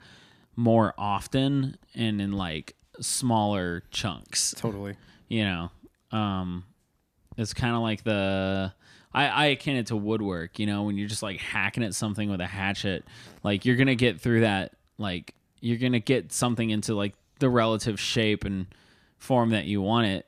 more often and in like smaller chunks. Totally. You know, um, it's kind of like the. I, I akin it to woodwork, you know, when you're just like hacking at something with a hatchet, like you're going to get through that. Like you're going to get something into like the relative shape and form that you want it.